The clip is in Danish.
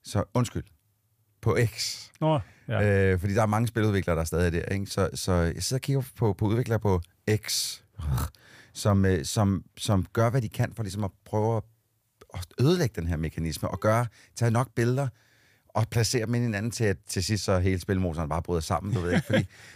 så undskyld, på X. Nå, ja. øh, fordi der er mange spiludviklere, der er stadig der, ikke? Så, så jeg sidder og kigger på, på udviklere på X- som, øh, som, som, gør, hvad de kan for ligesom at prøve at ødelægge den her mekanisme, og gøre, tage nok billeder og placere dem ind i en anden til, at til sidst så hele spilmotoren bare bryder sammen, du ved ikke, fordi